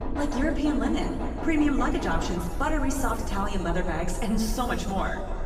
like European linen, premium luggage options, buttery soft Italian leather bags, and so much more.